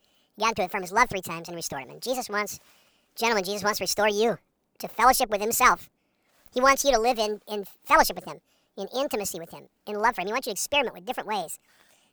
he got him to affirm his love three times and restored him. and jesus wants, gentlemen, jesus wants to restore you to fellowship with himself. he wants you to live in, in fellowship with him, in intimacy with him, in love for him. he wants you to experiment with different ways